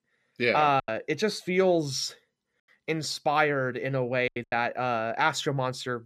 Yeah. Uh It just feels inspired in a way that uh, Astro Monster